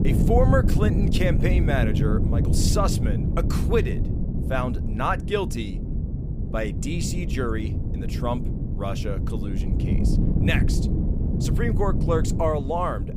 A former Clinton campaign manager, Michael Sussman, acquitted, found not guilty by a D.C. jury in the Trump Russia collusion case. Next, Supreme Court clerks are alarmed